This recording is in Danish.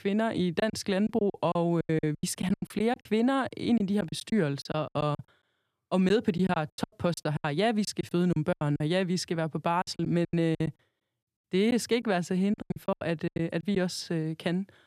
i dansk landbrug, og øh, vi skal have nogle flere kvinder ind i de her bestyrelser og, og med på de her topposter her. Ja, vi skal føde nogle børn, og ja, vi skal være på barsel, men øh, det skal ikke være så hindring for, at, øh, at vi også øh, kan.